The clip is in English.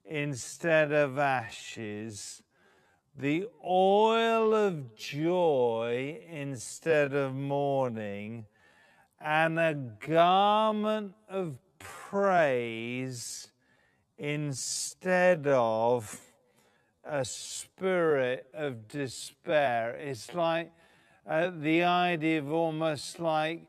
instead of ashes, the oil of joy instead of mourning, and a garment of praise instead of a spirit of despair. It's like the idea of almost like